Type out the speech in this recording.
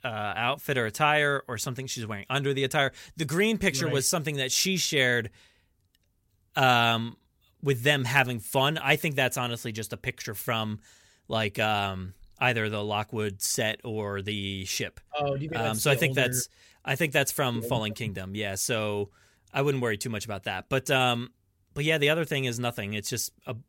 uh, outfit or attire or something she's wearing under the attire. The green picture right. was something that she shared um, with them having fun. I think that's honestly just a picture from like. Um, Either the Lockwood set or the ship. Oh, you mean um, so the I think older... that's, I think that's from Fallen Kingdom. Yeah. So I wouldn't worry too much about that. But um, but yeah, the other thing is nothing. It's just a,